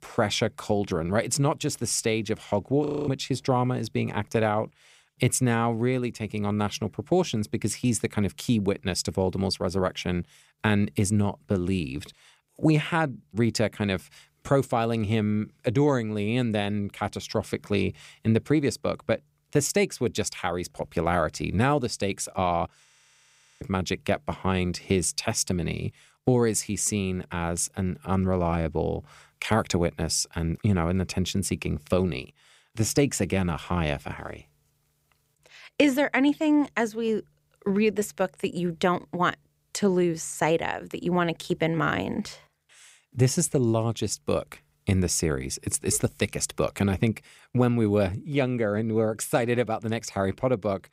pressure cauldron, right? It's not just the stage of Hogwarts which his drama is being acted out. It's now really taking on national proportions because he's the kind of key witness to Voldemort's resurrection and is not believed. We had Rita kind of profiling him adoringly and then catastrophically in the previous book, but the stakes were just Harry's popularity. Now the stakes are of Magic get behind his testimony? or is he seen as an unreliable character witness and you know an attention-seeking phony the stakes again are higher for harry is there anything as we read this book that you don't want to lose sight of that you want to keep in mind this is the largest book in the series it's it's the thickest book and i think when we were younger and were excited about the next harry potter book